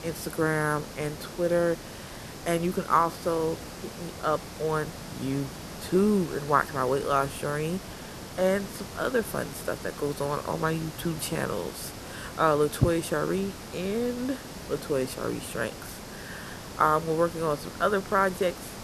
Instagram and Twitter, and you can also hit me up on YouTube and watch my weight loss journey. And some other fun stuff that goes on on my YouTube channels, uh, Latoya Shari and Latoya Shari Shrinks. Um, We're working on some other projects